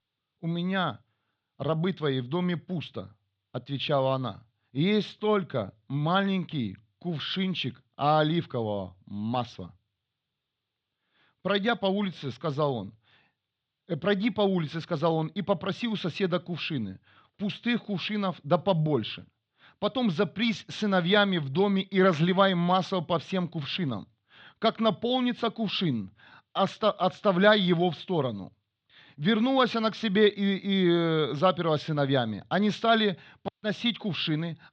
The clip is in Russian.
У меня рабы твои в доме пусто, отвечала она есть только маленький кувшинчик оливкового масла. Пройдя по улице, сказал он, пройди по улице, сказал он, и попроси у соседа кувшины, пустых кувшинов да побольше. Потом запрись сыновьями в доме и разливай масло по всем кувшинам. Как наполнится кувшин, отставляй его в сторону. Вернулась она к себе и, и заперлась сыновьями. Они стали подносить кувшины,